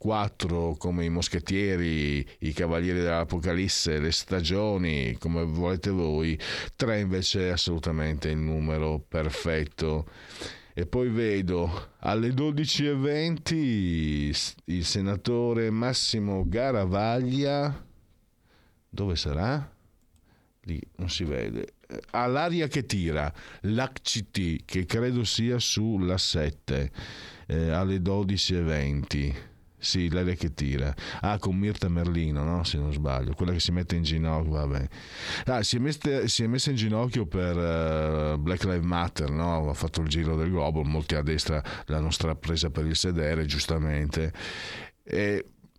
4 come i moschettieri, i cavalieri dell'Apocalisse, le stagioni, come volete voi. 3 invece è assolutamente il numero perfetto. E poi vedo. Alle 12.20 il senatore Massimo Garavaglia. Dove sarà? Lì non si vede. All'aria che tira, l'ACT che credo sia sulla 7. Eh, alle 12.20, sì, l'aria che tira. Ah, con Mirta Merlino? No, se non sbaglio. Quella che si mette in ginocchio, vabbè. Ah, si, è messa, si è messa in ginocchio per uh, Black Lives Matter, no? ha fatto il giro del globo, molti a destra la nostra presa per il sedere, giustamente. E